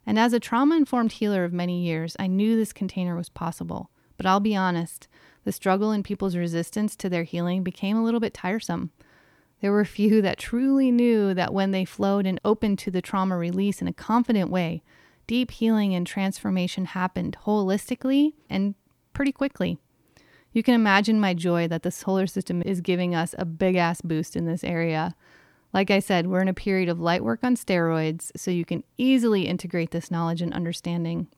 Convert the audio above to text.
And as a trauma informed healer of many years, I knew this container was possible, but I'll be honest, the struggle and people's resistance to their healing became a little bit tiresome. There were few that truly knew that when they flowed and opened to the trauma release in a confident way, deep healing and transformation happened holistically and pretty quickly. You can imagine my joy that the solar system is giving us a big ass boost in this area. Like I said, we're in a period of light work on steroids, so you can easily integrate this knowledge and understanding.